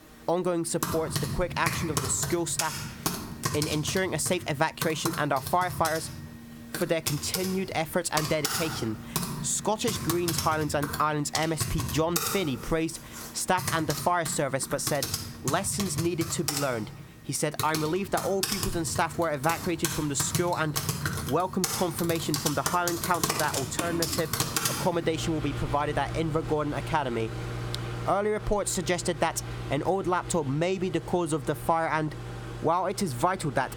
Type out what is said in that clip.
ongoing support, the quick action of the school staff in ensuring a safe evacuation, and our firefighters for their continued efforts and dedication. Scottish Greens Highlands and Islands MSP John Finney praised staff and the fire service but said lessons needed to be learned. He said, I'm relieved that all pupils and staff were evacuated from the school and welcome confirmation from the Highland Council that alternative. Accommodation will be provided at Invergordon Academy. Early reports suggested that an old laptop may be the cause of the fire. And while it is vital that